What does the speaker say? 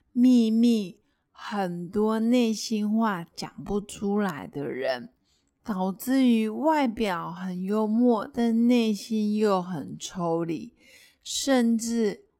秘密、很多内心话讲不出来的人。导致于外表很幽默，但内心又很抽离，甚至